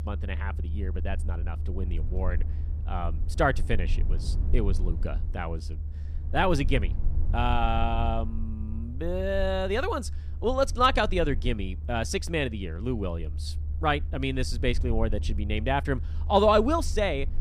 month and a half of the year, but that's not enough to win the award. Um start to finish, it was it was Luca. That was a that was a gimme. Um uh, the other one's, well, let's knock out the other gimme. Uh, sixth man of the year, Lou Williams, right? I mean, this is basically an award that should be named after him. Although I will say,